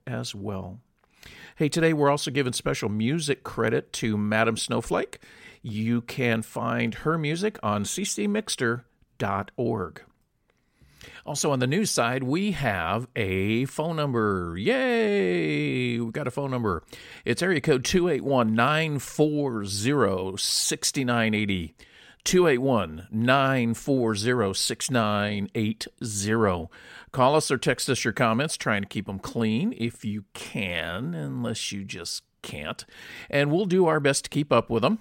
as well. Hey, today we're also giving special music credit to Madam Snowflake. You can find her music on ccmixter.org also on the news side we have a phone number yay we've got a phone number it's area code 281-940-6980 281-940-6980. Call us or text us your comments. Trying to keep them clean if you can, unless you just can't. And we'll do our best to keep up with them